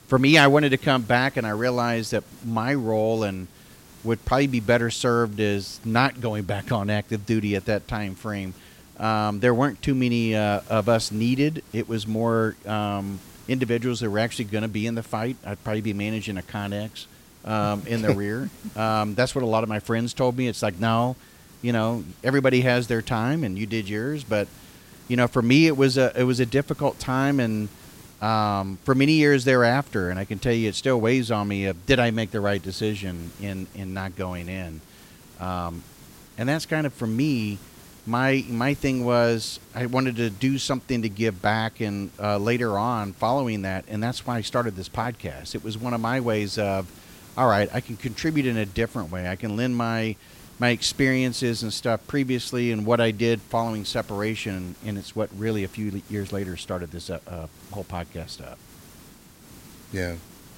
for me, I wanted to come back. and I realized that my role and would probably be better served as not going back on active duty at that time frame. Um, there weren't too many uh, of us needed. It was more um, individuals that were actually going to be in the fight. I'd probably be managing a CONEX um, in the rear. Um, that's what a lot of my friends told me. It's like no. You know everybody has their time, and you did yours, but you know for me it was a it was a difficult time and um for many years thereafter and I can tell you it still weighs on me of did I make the right decision in in not going in um and that's kind of for me my my thing was I wanted to do something to give back and uh later on following that, and that's why I started this podcast. It was one of my ways of all right, I can contribute in a different way, I can lend my my experiences and stuff previously and what i did following separation and it's what really a few le- years later started this uh, uh, whole podcast up